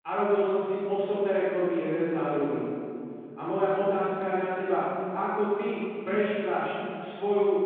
a robil som si osobné rekordy jeden za druhým. A moja otázka je na teba, ako ty prežívaš svoju